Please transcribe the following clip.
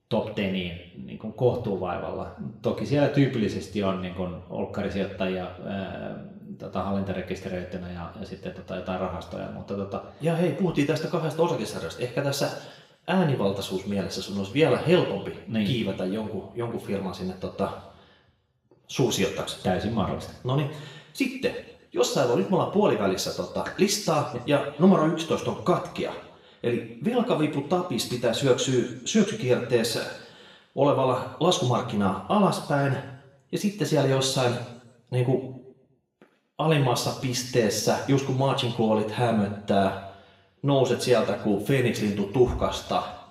top 10'iin, niin kuin Toki siellä tyypillisesti on niin kuin olkkarisijoittajia ää, tota hallintarekisteröitynä ja, ja sitten tota jotain rahastoja. Mutta tota. Ja hei, puhuttiin tästä kahdesta osakesarjasta. Ehkä tässä äänivaltaisuus mielessä sun olisi vielä helpompi niin. kiivata jonkun, jonkun, firman sinne tota Täysin mahdollista. No niin, sitten jossain vaiheessa, nyt me ollaan puolivälissä tota listaa ja numero 11 on katkia. Eli velkavipu tapis pitää syöksyä olevalla laskumarkkinaa alaspäin ja sitten siellä jossain niinku, alimmassa pisteessä, just kun margin callit hämöttää, nouset sieltä kuin fenikslintu tuhkasta.